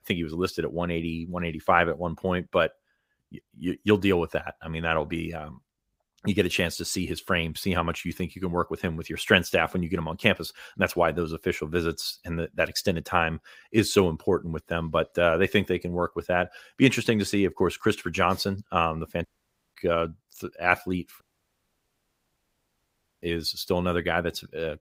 I think he was listed at 180, 185 at one point, but y- you'll deal with that. I mean, that'll be. Um, you get a chance to see his frame, see how much you think you can work with him with your strength staff when you get him on campus. And that's why those official visits and the, that extended time is so important with them. But uh, they think they can work with that. Be interesting to see, of course, Christopher Johnson, um, the fantastic. Uh, Athlete from is still another guy that's